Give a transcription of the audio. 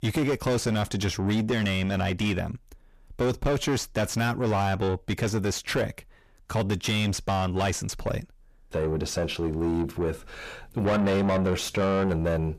you could get close enough to just read their name and ID them. But with poachers, that's not reliable because of this trick called the James Bond license plate. They would essentially leave with one name on their stern and then.